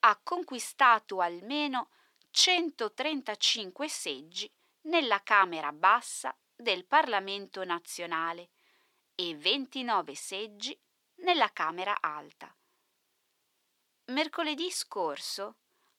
ha conquistato almeno 135 seggi nella Camera Bassa del Parlamento Nazionale e 29 seggi nella Camera Alta. Mercoledì scorso